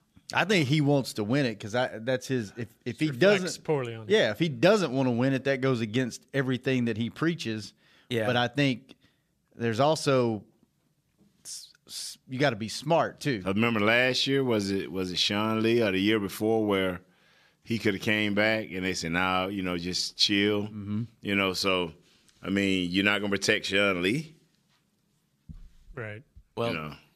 I think he wants to win it because that's his. If, if he does poorly on you. yeah, if he doesn't want to win it, that goes against everything that he preaches. Yeah, but I think there's also you got to be smart too I remember last year was it was it sean lee or the year before where he could have came back and they said no nah, you know just chill mm-hmm. you know so i mean you're not going to protect sean lee right well you know.